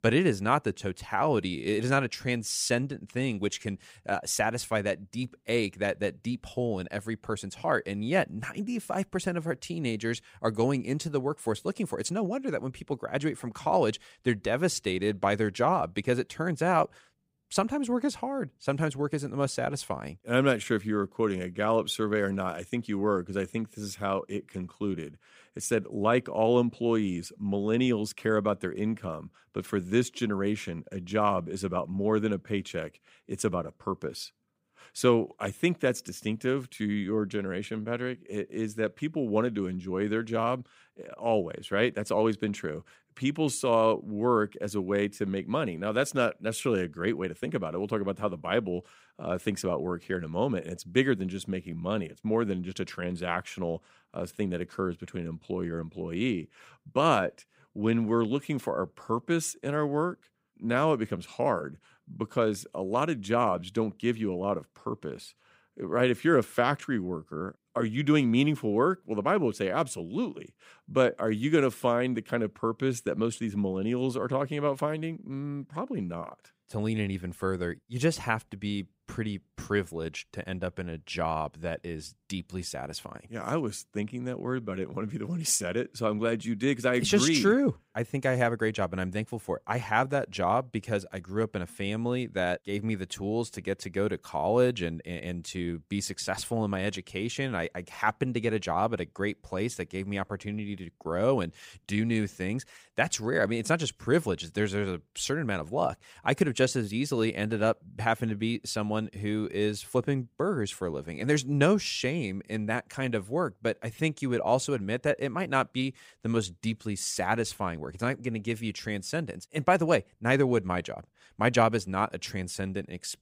but it is not the totality. It is not a transcendent thing which can uh, satisfy that deep ache, that that deep hole in every person's heart. And yet, 95 percent of our teenagers are going into the workforce looking for it. It's no wonder that when people graduate from college, they're devastated by their job because it turns out. Sometimes work is hard. Sometimes work isn't the most satisfying. And I'm not sure if you were quoting a Gallup survey or not. I think you were, because I think this is how it concluded. It said, like all employees, millennials care about their income. But for this generation, a job is about more than a paycheck, it's about a purpose. So I think that's distinctive to your generation, Patrick, is that people wanted to enjoy their job always, right? That's always been true. People saw work as a way to make money. Now, that's not necessarily a great way to think about it. We'll talk about how the Bible uh, thinks about work here in a moment. It's bigger than just making money, it's more than just a transactional uh, thing that occurs between an employer and employee. But when we're looking for our purpose in our work, now it becomes hard because a lot of jobs don't give you a lot of purpose. Right, if you're a factory worker, are you doing meaningful work? Well, the Bible would say absolutely, but are you going to find the kind of purpose that most of these millennials are talking about finding? Mm, probably not. To lean in even further, you just have to be. Pretty privileged to end up in a job that is deeply satisfying. Yeah, I was thinking that word, but I didn't want to be the one who said it. So I'm glad you did because I it's agree. It's just true. I think I have a great job and I'm thankful for it. I have that job because I grew up in a family that gave me the tools to get to go to college and and, and to be successful in my education. I, I happened to get a job at a great place that gave me opportunity to grow and do new things. That's rare. I mean, it's not just privilege, there's, there's a certain amount of luck. I could have just as easily ended up having to be someone. Who is flipping burgers for a living. And there's no shame in that kind of work. But I think you would also admit that it might not be the most deeply satisfying work. It's not going to give you transcendence. And by the way, neither would my job. My job is not a transcendent